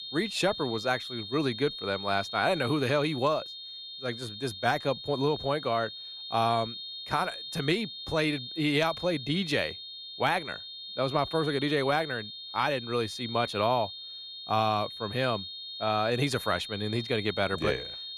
Reed Shepard was actually really good for them last night. I didn't know who the hell he was. He's like just this backup point little point guard. Um, kind of to me, played he outplayed DJ Wagner. That was my first look at DJ Wagner, and I didn't really see much at all uh, from him. Uh, and he's a freshman, and he's going to get better. But yeah.